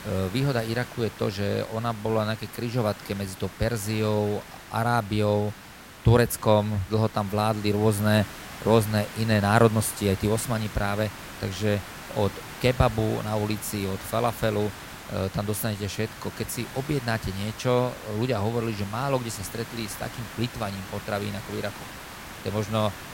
Výhoda Iraku je to, že ona bola nejaké križovatke medzi tou Perziou, Arábiou, Tureckom, dlho tam vládli rôzne rôzne iné národnosti, aj tí osmani práve, takže od kebabu na ulici, od falafelu, tam dostanete všetko. Keď si objednáte niečo, ľudia hovorili, že málo kde sa stretli s takým plitvaním potravín ako v Iraku. To je možno